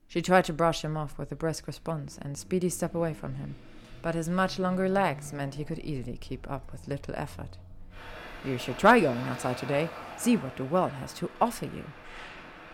she tried to brush him off with a brisk response and speedy step away from him but his much longer legs meant he could easily keep up with little effort. you should try going outside today see what the world has to offer you